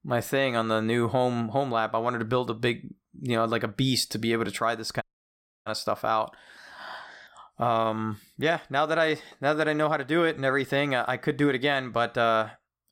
my thing on the new home home lab. I wanted to build a big, you know, like a beast to be able to try this kind of stuff out. Um, yeah, now that I now that I know how to do it and everything, I, I could do it again. But